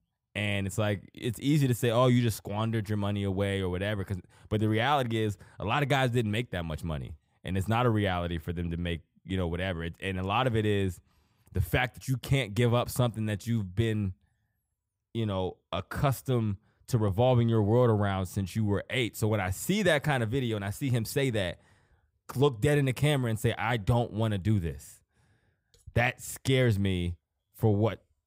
And it's like it's easy to say, "Oh, you just squandered your money away or whatever," cuz but the reality is a lot of guys didn't make that much money. And it's not a reality for them to make, you know, whatever. And a lot of it is the fact that you can't give up something that you've been, you know, accustomed to revolving your world around since you were 8. So when I see that kind of video and I see him say that, look dead in the camera and say, "I don't want to do this." that scares me for what